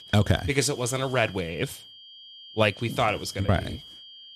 Okay. Because it wasn't a red wave like we thought it was gonna right. be.